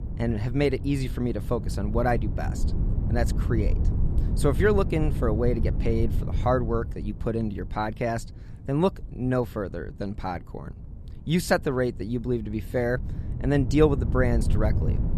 and have made it easy for me to focus on what I do best, and that's create. So, if you're looking for a way to get paid for the hard work that you put into your podcast, then look no further than Podcorn. You set the rate that you believe to be fair and then deal with the brands directly.